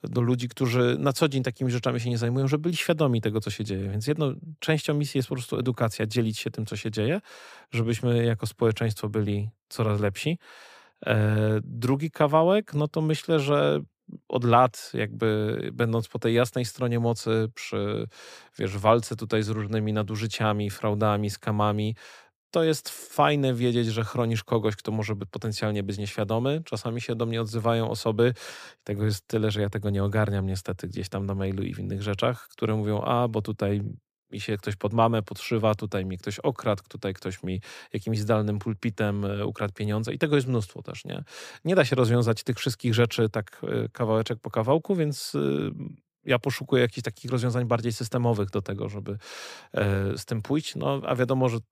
do ludzi, którzy na co dzień takimi rzeczami się nie zajmują, żeby byli świadomi tego, co się dzieje. Więc jedną częścią misji jest po prostu edukacja, dzielić się tym, co się dzieje, żebyśmy jako społeczeństwo byli coraz lepsi. E, drugi kawałek, no to myślę, że od lat, jakby będąc po tej jasnej stronie mocy, przy wiesz, walce tutaj z różnymi nadużyciami, fraudami, skamami, to jest fajne wiedzieć, że chronisz kogoś, kto może być, potencjalnie być nieświadomy. Czasami się do mnie odzywają osoby, i tego jest tyle, że ja tego nie ogarniam, niestety, gdzieś tam na mailu i w innych rzeczach, które mówią: A, bo tutaj mi się ktoś pod mamę podszywa, tutaj mi ktoś okradł, tutaj ktoś mi jakimś zdalnym pulpitem ukradł pieniądze. I tego jest mnóstwo też, nie? Nie da się rozwiązać tych wszystkich rzeczy tak kawałeczek po kawałku, więc. Ja poszukuję jakichś takich rozwiązań bardziej systemowych do tego, żeby z tym pójść. No, a wiadomo, że